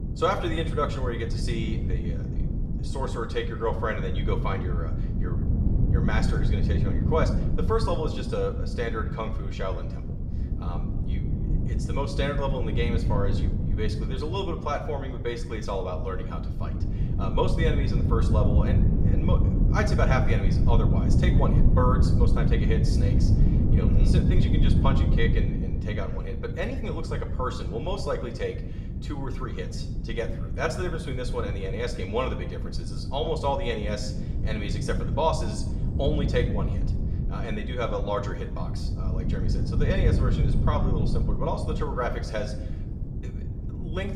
So, after the introduction, where you get to see the, uh, the sorcerer take your girlfriend, and then you go find your, uh, your, your master who's going to take you on your quest, the first level is just a, a standard Kung Fu Shaolin temple. Um, you, it's the most standard level in the game as far as you, you basically, there's a little bit of platforming, but basically it's all about learning how to fight, uh, most of the enemies in the first level. And, and mo- I'd say about half the enemies otherwise take one hit birds, most of the time, take a hit snakes, you know, mm-hmm. things you can just punch and kick and, and take out in one hit, but anything that looks like a person will most likely take two or three hits to get through. That's the difference between this one and the NES game. One of the big differences is almost all the NES enemies, except for the bosses only take one hit. Uh, and they do have a larger hitbox, uh, like Jeremy said. So the NES version is probably a little simpler, but also the TurboGrafx has